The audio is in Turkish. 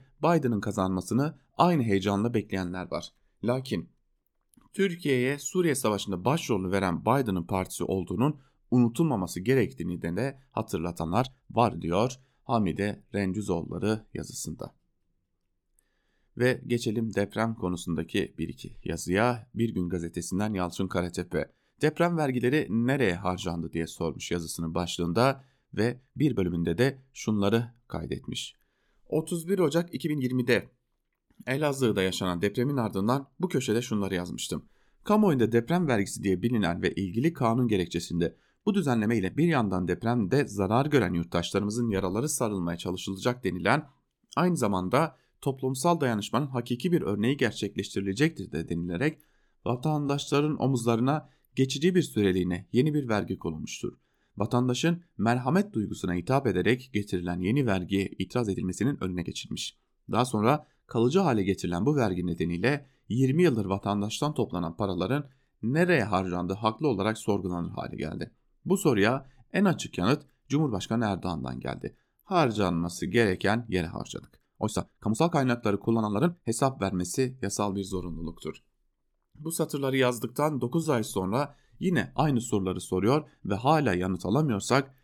Biden'ın kazanmasını aynı heyecanla bekleyenler var. Lakin Türkiye'ye Suriye Savaşı'nda başrolünü veren Biden'ın partisi olduğunun unutulmaması gerektiğini de hatırlatanlar var diyor Hamide Rencüzoğulları yazısında. Ve geçelim deprem konusundaki bir iki yazıya. Bir gün gazetesinden Yalçın Karatepe. Deprem vergileri nereye harcandı diye sormuş yazısının başlığında ve bir bölümünde de şunları kaydetmiş. 31 Ocak 2020'de Elazığ'da yaşanan depremin ardından bu köşede şunları yazmıştım. Kamuoyunda deprem vergisi diye bilinen ve ilgili kanun gerekçesinde bu düzenleme ile bir yandan depremde zarar gören yurttaşlarımızın yaraları sarılmaya çalışılacak denilen aynı zamanda toplumsal dayanışmanın hakiki bir örneği gerçekleştirilecektir de denilerek vatandaşların omuzlarına geçici bir süreliğine yeni bir vergi konulmuştur. Vatandaşın merhamet duygusuna hitap ederek getirilen yeni vergiye itiraz edilmesinin önüne geçilmiş. Daha sonra kalıcı hale getirilen bu vergi nedeniyle 20 yıldır vatandaştan toplanan paraların nereye harcandığı haklı olarak sorgulanır hale geldi. Bu soruya en açık yanıt Cumhurbaşkanı Erdoğan'dan geldi. Harcanması gereken yere harcadık. Oysa kamusal kaynakları kullananların hesap vermesi yasal bir zorunluluktur. Bu satırları yazdıktan 9 ay sonra yine aynı soruları soruyor ve hala yanıt alamıyorsak